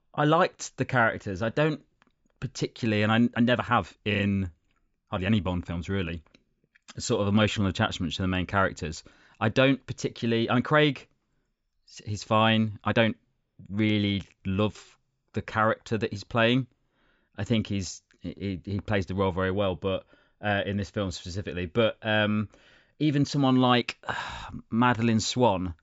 I I liked the characters. I don't particularly, and I I never have in hardly any Bond films, really. A sort of emotional attachment to the main characters i don't particularly i'm mean, craig he's fine i don't really love the character that he's playing i think he's he, he plays the role very well but uh, in this film specifically but um even someone like uh, madeline swan